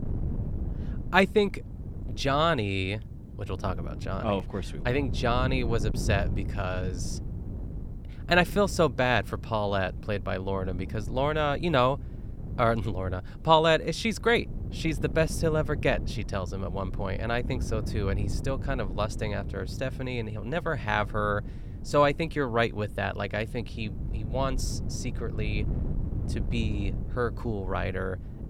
I think Johnny. Which we'll talk about, Johnny. Oh, of course we will. I think Johnny was upset because. And I feel so bad for Paulette, played by Lorna, because Lorna, you know, or Lorna, Paulette, she's great. She's the best he'll ever get, she tells him at one point. And I think so too. And he's still kind of lusting after Stephanie and he'll never have her. So I think you're right with that. Like, I think he, he wants secretly to be her cool writer.